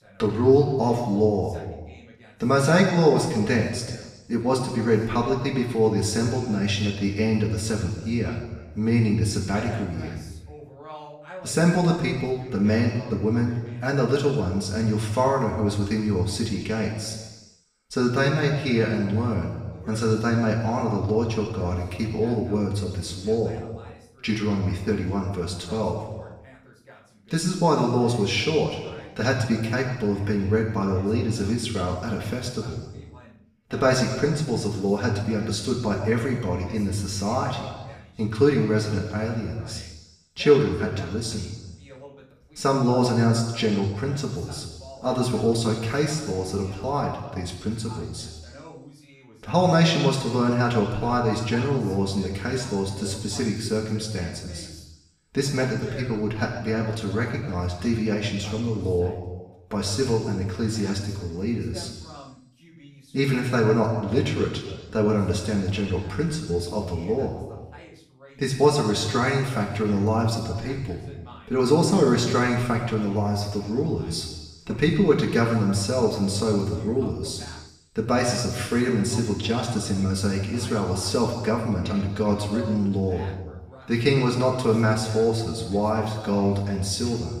The Rule of Law. The Mosaic Law was condensed. It was to be read publicly before the assembled nation at the end of the seventh year, meaning the sabbatical year. Assemble the people, the men, the women, and the little ones, and your foreigner who is within your city gates, so that they may hear and learn, and so that they may honor the Lord your God and keep all the words of this law. Deuteronomy 31, verse 12. This is why the laws were short. They had to be capable of being read by the leaders of Israel at a festival. The basic principles of law had to be understood by everybody in the society, including resident aliens. Children had to listen. Some laws announced general principles, others were also case laws that applied these principles. The whole nation was to learn how to apply these general laws and the case laws to specific circumstances. This meant that the people would ha- be able to recognize deviations from the law by civil and ecclesiastical leaders. Even if they were not literate, they would understand the general principles of the law. This was a restraining factor in the lives of the people, but it was also a restraining factor in the lives of the rulers. The people were to govern themselves, and so were the rulers. The basis of freedom and civil justice in Mosaic Israel was self government under God's written law the king was not to amass horses wives gold and silver